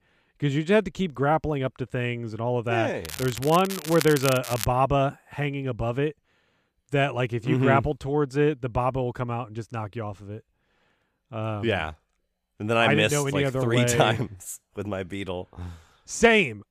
you had to keep grappling up to things and all of that. Yeah, yeah. There's one where there's a, a Baba hanging above it. That, like, if you mm-hmm. grapple towards it, the baba will come out and just knock you off of it. Um, yeah. And then I, I missed like, three way. times with my beetle. Same.